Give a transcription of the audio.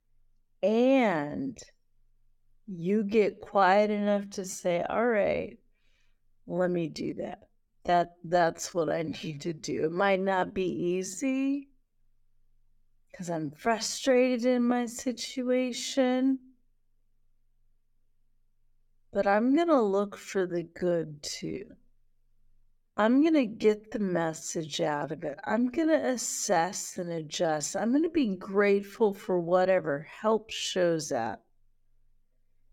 and you get quiet enough to say, All right, well, let me do that. that. That's what I need to do. It might not be easy because I'm frustrated in my situation, but I'm going to look for the good too. I'm going to get the message out of it. I'm going to assess and adjust. I'm going to be grateful for whatever help shows up.